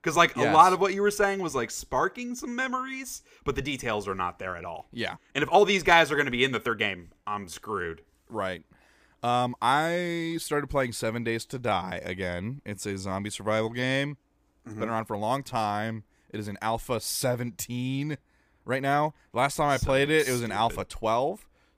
like yes. a lot of what you were saying was like sparking some memories but the details are not there at all yeah and if all these guys are going to be in the third game i'm screwed right um i started playing seven days to die again it's a zombie survival game has mm-hmm. been around for a long time it is in alpha 17 right now the last time so i played stupid. it it was in alpha 12